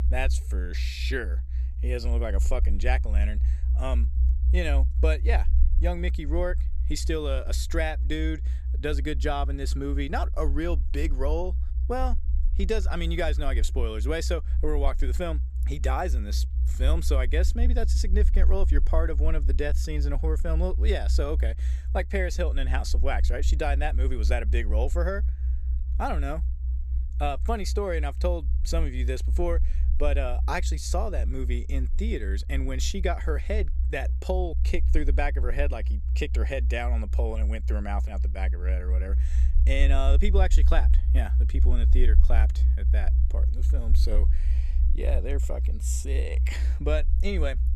That's for sure. He doesn't look like a fucking jack o' lantern. Um you know but yeah young mickey rourke he's still a, a strap dude does a good job in this movie not a real big role well he does i mean you guys know i give spoilers away so we will gonna walk through the film he dies in this film so i guess maybe that's a significant role if you're part of one of the death scenes in a horror film well, yeah so okay like paris hilton in house of wax right she died in that movie was that a big role for her i don't know uh, funny story, and I've told some of you this before, but uh, I actually saw that movie in theaters. And when she got her head, that pole kicked through the back of her head, like he kicked her head down on the pole and it went through her mouth and out the back of her head or whatever. And uh, the people actually clapped. Yeah, the people in the theater clapped at that part in the film. So, yeah, they're fucking sick. But anyway,